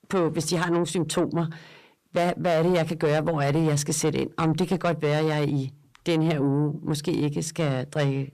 på, på hvis de har nogle symptomer, hvad, hvad er det, jeg kan gøre, hvor er det, jeg skal sætte ind. Om Det kan godt være, at jeg i den her uge måske ikke skal drikke